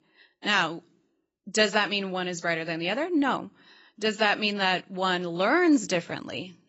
Now, does that mean one is brighter than the other? No. Does that mean that one learns differently?